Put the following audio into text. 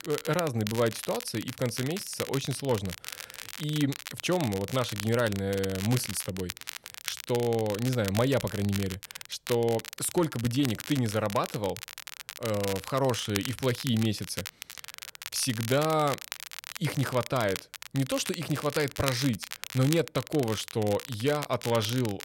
разные бывают ситуации И в конце месяца очень сложно И в чем вот наша генеральная мысль с тобой Что, не знаю, моя, по крайней мере Что сколько бы денег ты не зарабатывал э, В хорошие и в плохие месяцы Всегда их не хватает Не то, что их не хватает прожить но нет такого, что я отложил